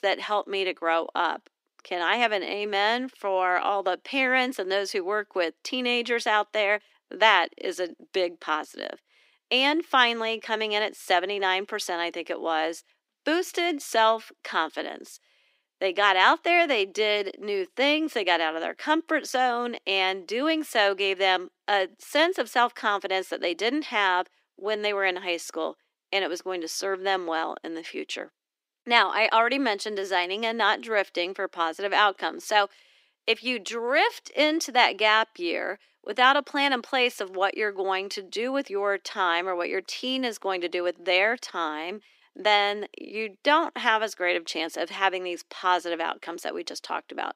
that helped me to grow up. Can I have an amen for all the parents and those who work with teenagers out there? That is a big positive. And finally, coming in at 79%, I think it was, boosted self confidence. They got out there, they did new things, they got out of their comfort zone, and doing so gave them a sense of self confidence that they didn't have when they were in high school. And it was going to serve them well in the future. Now, I already mentioned designing and not drifting for positive outcomes. So if you drift into that gap year without a plan in place of what you're going to do with your time or what your teen is going to do with their time, then you don't have as great a of chance of having these positive outcomes that we just talked about.